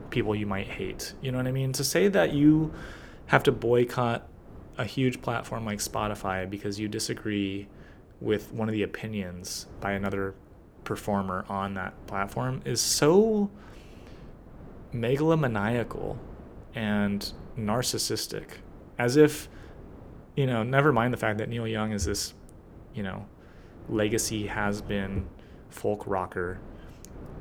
people you might hate. You know what I mean? To say that you have to boycott a huge platform like Spotify because you disagree with one of the opinions by another performer on that platform is so. Megalomaniacal and narcissistic, as if, you know, never mind the fact that Neil Young is this, you know, legacy has been folk rocker,